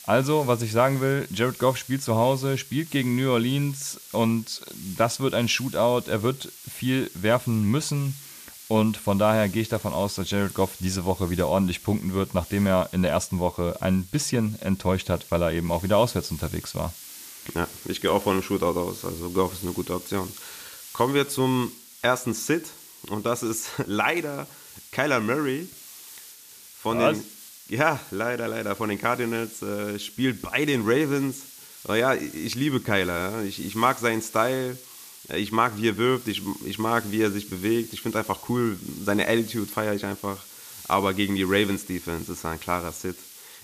Also, was ich sagen will, Jared Goff spielt zu Hause, spielt gegen New Orleans. Und das wird ein Shootout. Er wird viel werfen müssen. Und von daher gehe ich davon aus, dass Jared Goff diese Woche wieder ordentlich punkten wird, nachdem er in der ersten Woche ein bisschen enttäuscht hat, weil er eben auch wieder auswärts unterwegs war. Ja, ich gehe auch von einem Shootout aus. Also Goff ist eine gute Option. Kommen wir zum ersten Sit. Und das ist leider Kyler Murray. Von Was? den. Ja, leider, leider. Von den Cardinals. Äh, spielt bei den Ravens. Oh ja, ich liebe Kyler. Ja. Ich, ich mag seinen Style. Ich mag, wie er wirft. Ich, ich mag, wie er sich bewegt. Ich finde einfach cool seine Attitude feiere ich einfach. Aber gegen die Ravens Defense ist ein klarer Sit.